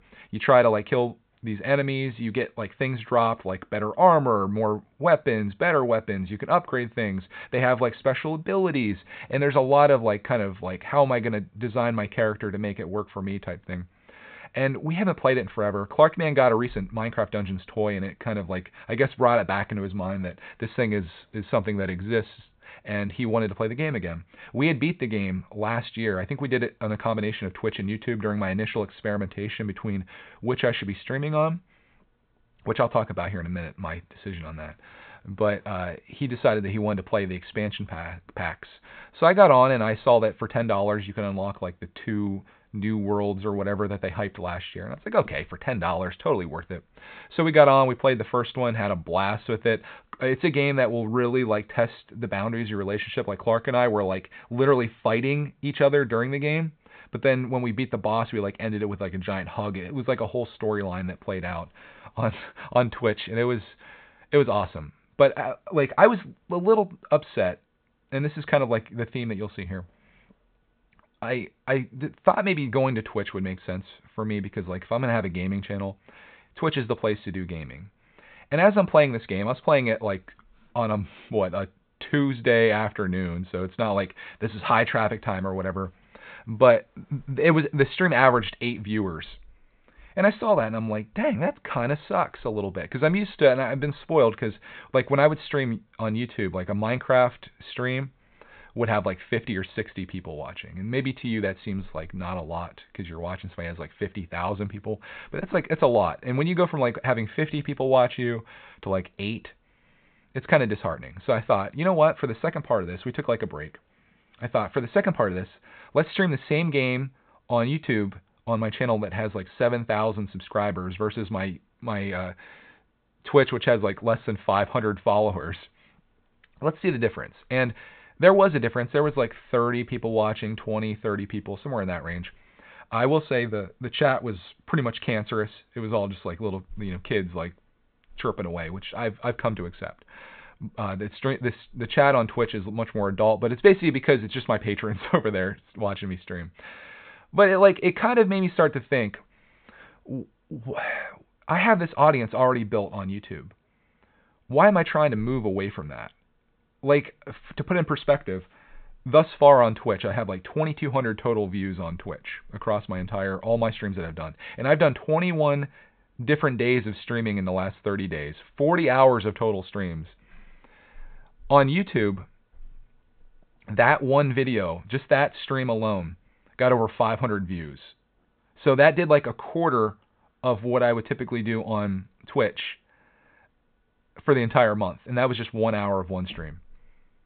you try to like kill these enemies you get like things dropped like better armor more weapons better weapons you can upgrade things they have like special abilities and there's a lot of like kind of like how am i going to design my character to make it work for me type thing and we haven't played it in forever clark man got a recent minecraft dungeons toy and it kind of like i guess brought it back into his mind that this thing is is something that exists and he wanted to play the game again. We had beat the game last year. I think we did it on a combination of Twitch and YouTube during my initial experimentation between which I should be streaming on, which I'll talk about here in a minute, my decision on that. But uh, he decided that he wanted to play the expansion packs. So I got on and I saw that for $10 you can unlock like the two new worlds or whatever that they hyped last year and it's like okay for $10 totally worth it so we got on we played the first one had a blast with it it's a game that will really like test the boundaries of your relationship like Clark and I were like literally fighting each other during the game but then when we beat the boss we like ended it with like a giant hug it was like a whole storyline that played out on on twitch and it was it was awesome but uh, like i was a little upset and this is kind of like the theme that you'll see here I, I thought maybe going to twitch would make sense for me because like if i'm going to have a gaming channel twitch is the place to do gaming and as i'm playing this game i was playing it like on a what a tuesday afternoon so it's not like this is high traffic time or whatever but it was the stream averaged eight viewers and i saw that and i'm like dang that kind of sucks a little bit because i'm used to and i've been spoiled because like when i would stream on youtube like a minecraft stream would have like 50 or 60 people watching. And maybe to you that seems like not a lot cuz you're watching somebody has like 50,000 people. But that's like it's a lot. And when you go from like having 50 people watch you to like eight, it's kind of disheartening. So I thought, you know what? For the second part of this, we took like a break. I thought, for the second part of this, let's stream the same game on YouTube on my channel that has like 7,000 subscribers versus my my uh, Twitch which has like less than 500 followers. Let's see the difference. And there was a difference there was like 30 people watching 20 30 people somewhere in that range i will say the the chat was pretty much cancerous it was all just like little you know kids like chirping away which i've, I've come to accept uh, this, this, the chat on twitch is much more adult but it's basically because it's just my patrons over there watching me stream but it, like it kind of made me start to think w- w- i have this audience already built on youtube why am i trying to move away from that like f- to put in perspective thus far on twitch i have like 2200 total views on twitch across my entire all my streams that i've done and i've done 21 different days of streaming in the last 30 days 40 hours of total streams on youtube that one video just that stream alone got over 500 views so that did like a quarter of what i would typically do on twitch for the entire month and that was just 1 hour of one stream